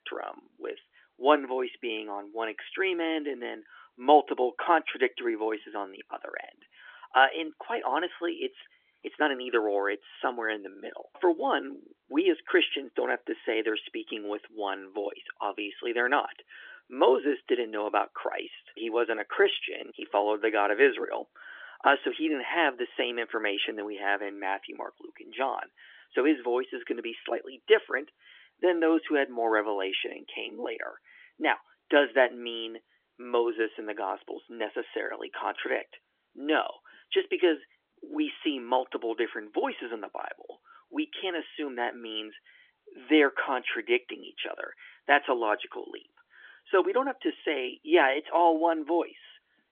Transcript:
with one voice being on one extreme end and then multiple contradictory voices on the other end. Uh, and quite honestly, it's it's not an either or, it's somewhere in the middle. For one, we as Christians don't have to say they're speaking with one voice. Obviously, they're not. Moses didn't know about Christ. He wasn't a Christian. He followed the God of Israel. Uh, so he didn't have the same information that we have in Matthew, Mark, Luke, and John. So his voice is going to be slightly different than those who had more revelation and came later. Now, does that mean Moses and the Gospels necessarily contradict? No. Just because We see multiple different voices in the Bible. We can't assume that means they're contradicting each other. That's a logical leap. So we don't have to say, yeah, it's all one voice.